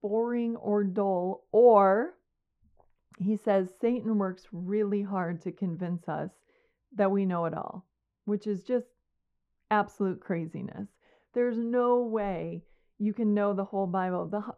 boring or dull. Or he says Satan works really hard to convince us that we know it all, which is just absolute craziness there's no way you can know the whole bible the,